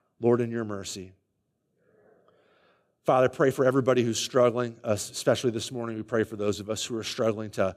Lord, in your mercy. Father, pray for everybody who's struggling, especially this morning. We pray for those of us who are struggling to